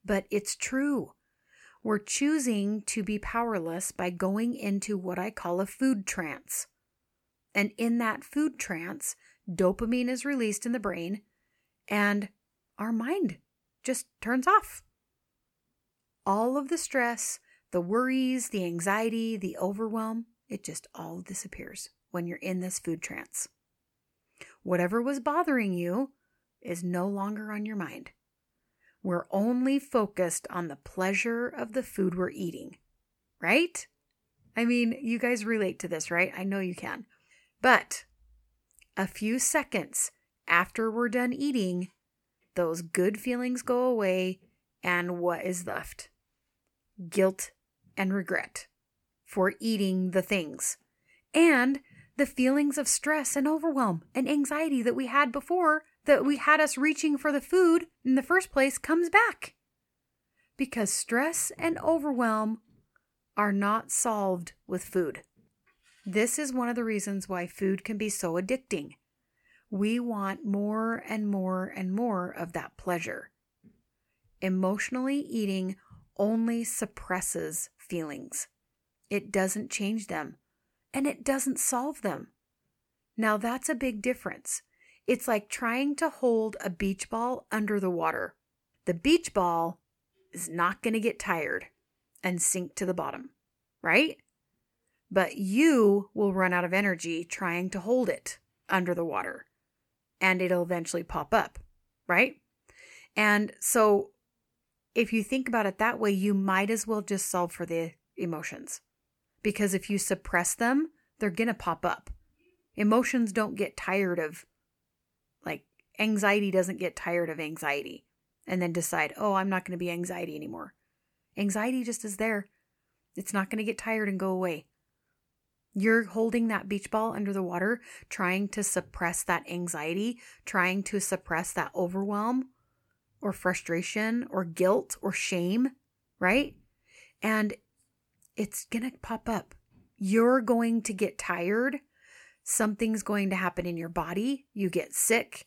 but it's true. We're choosing to be powerless by going into what I call a food trance. And in that food trance, dopamine is released in the brain and our mind just turns off. All of the stress, the worries, the anxiety, the overwhelm, it just all disappears when you're in this food trance. Whatever was bothering you. Is no longer on your mind. We're only focused on the pleasure of the food we're eating, right? I mean, you guys relate to this, right? I know you can. But a few seconds after we're done eating, those good feelings go away, and what is left? Guilt and regret for eating the things and the feelings of stress and overwhelm and anxiety that we had before. That we had us reaching for the food in the first place comes back. Because stress and overwhelm are not solved with food. This is one of the reasons why food can be so addicting. We want more and more and more of that pleasure. Emotionally eating only suppresses feelings, it doesn't change them and it doesn't solve them. Now, that's a big difference. It's like trying to hold a beach ball under the water. The beach ball is not going to get tired and sink to the bottom, right? But you will run out of energy trying to hold it under the water and it'll eventually pop up, right? And so if you think about it that way, you might as well just solve for the emotions because if you suppress them, they're going to pop up. Emotions don't get tired of. Anxiety doesn't get tired of anxiety and then decide, oh, I'm not going to be anxiety anymore. Anxiety just is there. It's not going to get tired and go away. You're holding that beach ball under the water, trying to suppress that anxiety, trying to suppress that overwhelm or frustration or guilt or shame, right? And it's going to pop up. You're going to get tired. Something's going to happen in your body. You get sick